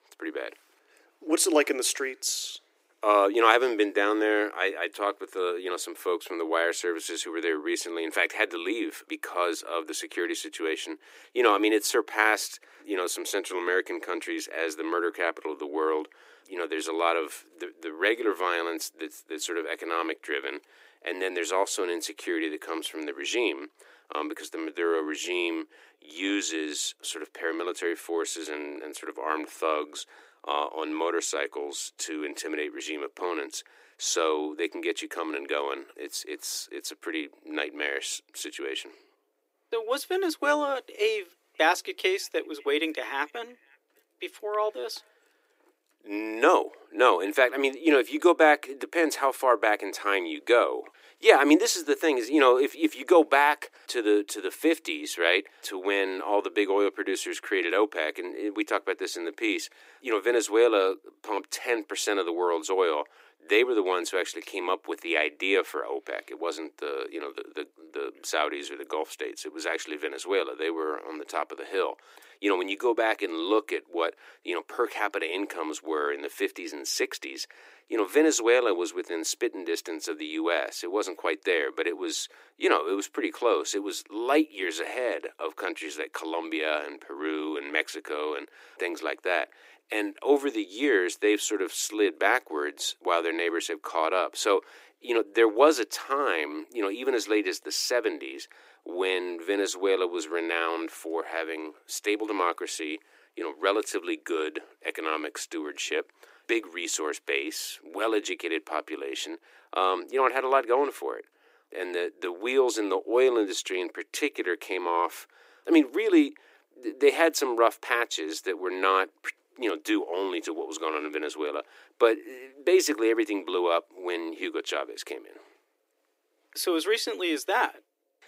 it's pretty bad. What's it like in the streets? Uh, you know, I haven't been down there. I, I talked with, the, you know, some folks from the wire services who were there recently, in fact, had to leave because of the security situation. You know, I mean, it surpassed, you know, some Central American countries as the murder capital of the world. You know, there's a lot of the, the regular violence that's, that's sort of economic driven. And then there's also an insecurity that comes from the regime um, because the Maduro regime uses sort of paramilitary forces and, and sort of armed thugs uh, on motorcycles to intimidate regime opponents. So they can get you coming and going. It's, it's, it's a pretty nightmarish situation. So, was Venezuela a basket case that was waiting to happen before all this? no no in fact i mean you know if you go back it depends how far back in time you go yeah i mean this is the thing is you know if, if you go back to the to the 50s right to when all the big oil producers created opec and we talked about this in the piece you know venezuela pumped 10% of the world's oil they were the ones who actually came up with the idea for OPEC. It wasn't the, you know, the, the, the Saudis or the Gulf states. It was actually Venezuela. They were on the top of the hill. You know, when you go back and look at what, you know, per capita incomes were in the fifties and sixties, you know, Venezuela was within spitting distance of the US. It wasn't quite there, but it was, you know, it was pretty close. It was light years ahead of countries like Colombia and Peru and Mexico and things like that. And over the years, they've sort of slid backwards while their neighbors have caught up. So, you know, there was a time, you know, even as late as the 70s, when Venezuela was renowned for having stable democracy, you know, relatively good economic stewardship, big resource base, well educated population. Um, you know, it had a lot going for it. And the, the wheels in the oil industry in particular came off. I mean, really, they had some rough patches that were not. You know, due only to what was going on in Venezuela, but basically everything blew up when Hugo Chavez came in. So, as recently as that?